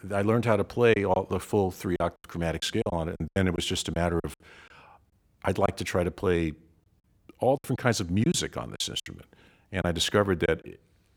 i learned how to play all the full three octave chromatic scale on it and then it was just a matter of i'd like to try to play all different kinds of music on this instrument and i discovered that